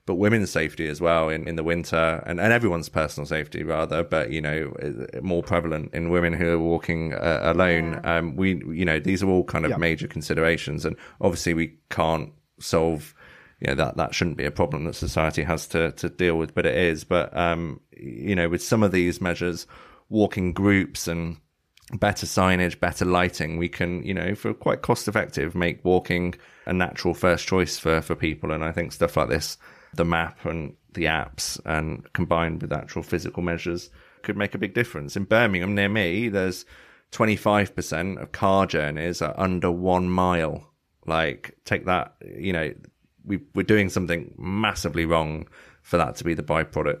but women's safety as well in, in the winter and, and everyone's personal safety rather, but you know, more prevalent in women who are walking uh, alone. Yeah. Um, we, you know, these are all kind of yeah. major considerations. And obviously we can't solve, you know, that, that shouldn't be a problem that society has to, to deal with, but it is. But, um, you know, with some of these measures, walking groups and better signage, better lighting, we can, you know, for quite cost effective, make walking a natural first choice for, for people. And I think stuff like this. The map and the apps, and combined with actual physical measures, could make a big difference. In Birmingham, near me, there's 25 percent of car journeys are under one mile. Like, take that. You know, we, we're doing something massively wrong for that to be the